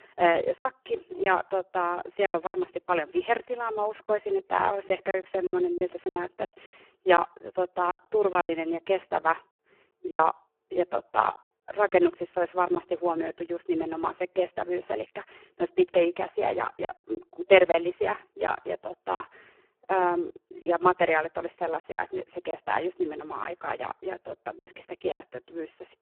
äh, ja sakki, ja tota, siellä on varmasti paljon vihertilaa, mä uskoisin, että tämä olisi ehkä yksi semmoinen, miltä se näyttäisi, ja tota, turvallinen ja kestävä, ja, ja tota, rakennuksissa olisi varmasti huomioitu just nimenomaan se kestävyys, eli ne olisivat pitkäikäisiä ja, ja terveellisiä, ja, ja tota, ja materiaalit olisivat sellaisia, että se kestää just nimenomaan aikaa ja, ja totta, myöskin sitä